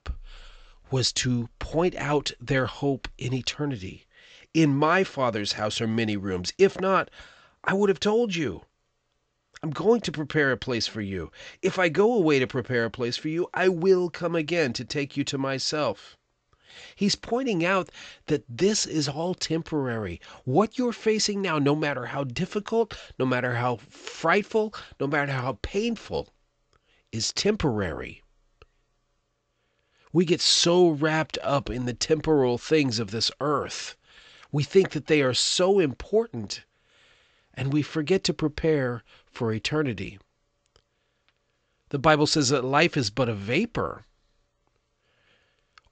Was to point out their hope in eternity. In my father's house are many rooms. If not, I would have told you. I'm going to prepare a place for you. If I go away to prepare a place for you, I will come again to take you to myself. He's pointing out that this is all temporary. What you're facing now, no matter how difficult, no matter how frightful, no matter how painful, is temporary. We get so wrapped up in the temporal things of this earth. We think that they are so important, and we forget to prepare for eternity. The Bible says that life is but a vapor.